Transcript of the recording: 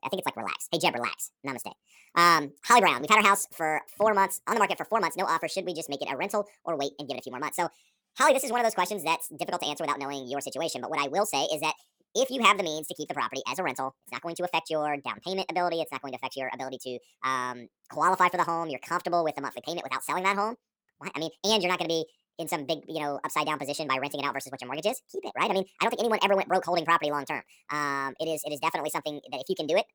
I think it's like relax. Hey Jeb, relax. Namaste. Um, Holly Brown, we've had our house for four months on the market for four months, no offer. Should we just make it a rental or wait and give it a few more months? So Holly, this is one of those questions that's difficult to answer without knowing your situation. But what I will say is that if you have the means to keep the property as a rental, it's not going to affect your down payment ability. It's not going to affect your ability to um, qualify for the home. You're comfortable with the monthly payment without selling that home. Why? I mean, and you're not going to be. In some big, you know, upside down position by renting it out versus what your mortgage is, keep it right. I mean, I don't think anyone ever went broke holding property long term. Um, it is, it is definitely something that if you can do it.